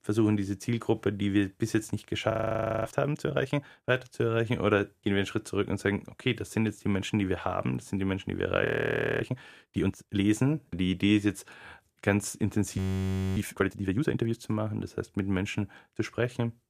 versuchen, diese Zielgruppe, die wir bis jetzt nicht geschafft haben, zu erreichen, weiter zu erreichen, oder gehen wir einen Schritt zurück und sagen, okay, das sind jetzt die Menschen, die wir haben, das sind die Menschen, die wir erreichen, die uns lesen. Die Idee ist jetzt ganz intensiv qualitative User-Interviews zu machen, das heißt mit Menschen zu sprechen,